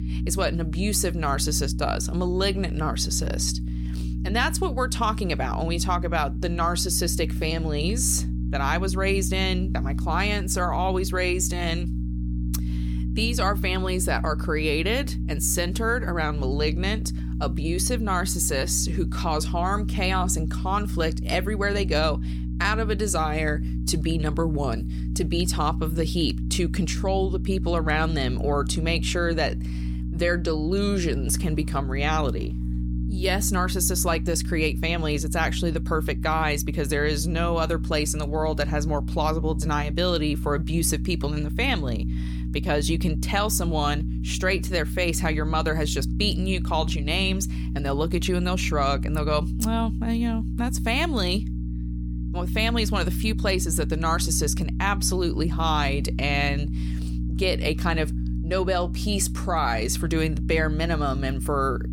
is what an abusive narcissist does a malignant narcissist and that's what we're talking about when we talk about the narcissistic families that I was raised in, that my clients are always raised in. These are families that are created and centered around malignant, abusive narcissists who cause harm, chaos, and conflict everywhere they go out of a desire to be number one, to be top of the heap, to control the people around them, or to make sure that their delusions can become reality. Yes, narcissists like this create families. It's actually the perfect guise because there is no other place in the world that has more plausible deniability for abusive people in the family. Because you can tell someone straight to their face how your mother has just beaten you, called you names, and they'll look at you and they'll shrug and they'll go, Well, you know, that's family. Well, family is one of the few places that the narcissist can absolutely hide and get a kind of Nobel Peace Prize for doing the bare minimum and for